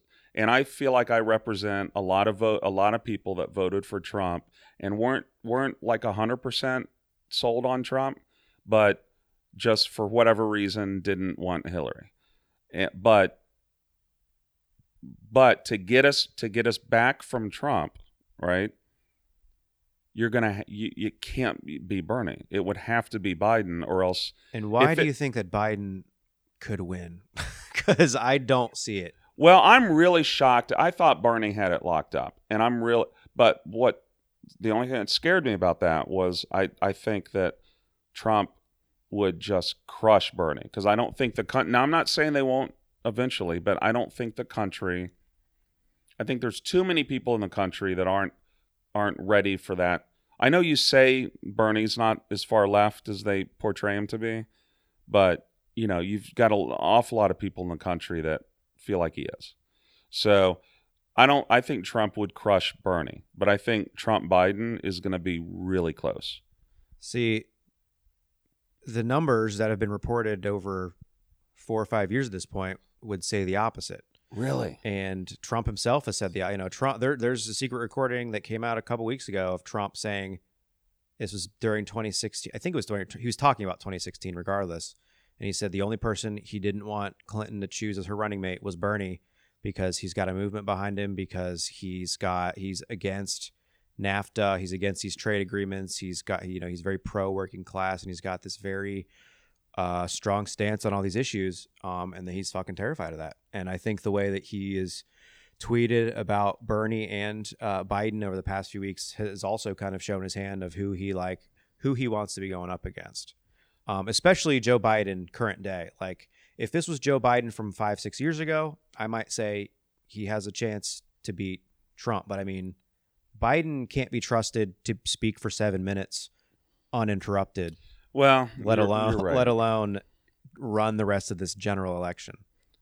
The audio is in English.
And I feel like I represent a lot of vo- a lot of people that voted for Trump and weren't weren't like hundred percent sold on Trump, but just for whatever reason didn't want Hillary. And, but but to get us to get us back from Trump, right? You're gonna, ha- you, you can't be Bernie. It would have to be Biden, or else. And why do it- you think that Biden could win? Because I don't see it. Well, I'm really shocked. I thought Bernie had it locked up, and I'm real. But what the only thing that scared me about that was I, I think that Trump would just crush Bernie because I don't think the now I'm not saying they won't eventually, but I don't think the country. I think there's too many people in the country that aren't aren't ready for that. I know you say Bernie's not as far left as they portray him to be, but you know you've got an awful lot of people in the country that. Feel like he is, so I don't. I think Trump would crush Bernie, but I think Trump Biden is going to be really close. See, the numbers that have been reported over four or five years at this point would say the opposite. Really, and Trump himself has said the you know Trump. There, there's a secret recording that came out a couple weeks ago of Trump saying, "This was during 2016. I think it was during. He was talking about 2016, regardless." and he said the only person he didn't want clinton to choose as her running mate was bernie because he's got a movement behind him because he's got he's against nafta he's against these trade agreements he's got you know he's very pro working class and he's got this very uh, strong stance on all these issues um, and that he's fucking terrified of that and i think the way that he is tweeted about bernie and uh, biden over the past few weeks has also kind of shown his hand of who he like who he wants to be going up against um, especially joe biden current day like if this was joe biden from five six years ago i might say he has a chance to beat trump but i mean biden can't be trusted to speak for seven minutes uninterrupted well let you're, alone you're right. let alone run the rest of this general election